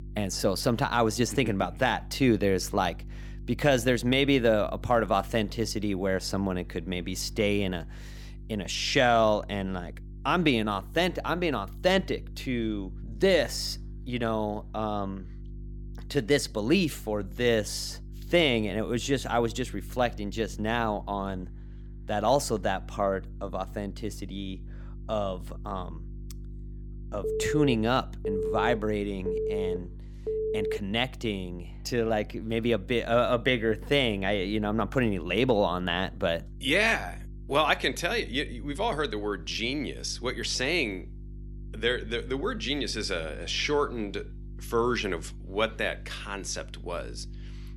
And so sometimes I was just thinking about that too. There's like because there's maybe the a part of authenticity where someone could maybe stay in a in a shell and like, I'm being authentic I'm being authentic to this, you know, um, to this belief or this thing, and it was just—I was just reflecting just now on that. Also, that part of authenticity, of um of tuning up and vibrating and and connecting to like maybe a bit a, a bigger thing. I, you know, I'm not putting any label on that, but yeah. Well, I can tell you—we've you, you, all heard the word genius. What you're saying there—the word genius—is a, a shortened. Version of what that concept was,